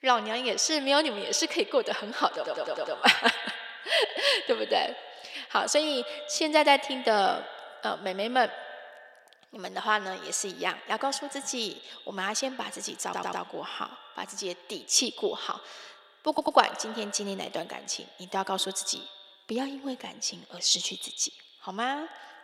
老娘也是没有你们也是可以过得很好的嘛，对不对？好，所以现在在听的呃，美眉们，你们的话呢也是一样，要告诉自己，我们要先把自己照顾好，把自己的底气顾好。不管今天经历哪段感情，你都要告诉自己，不要因为感情而失去自己，好吗